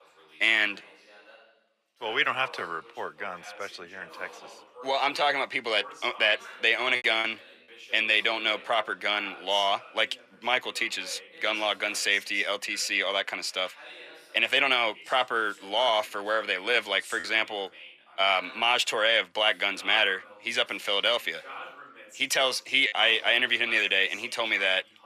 And well, we don't have to report guns, especially here in Texas. Well, I'm talking about people that that they own a gun, and they don't know proper gun law. Like Michael teaches gun law, gun safety, LTC, all that kind of stuff. And if they don't know proper law for wherever they live, like for example, um, Maj. Torre of Black Guns Matter, he's up in Philadelphia. He tells he I, I interviewed him the other day, and he told me that